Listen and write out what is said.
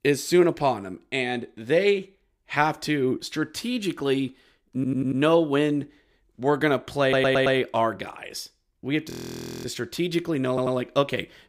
Is soon upon them, and they have to strategically know when we're gonna play our guys. We have to strategically know, like, okay,